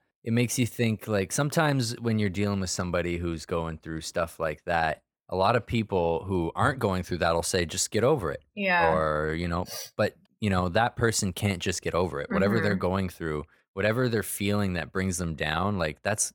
it makes you think, like, sometimes when you're dealing with somebody who's going through stuff like that, a lot of people who aren't going through that will say, just get over it. Yeah. Or, you know, but, you know that person can't just get over it mm-hmm. whatever they're going through whatever they're feeling that brings them down like that's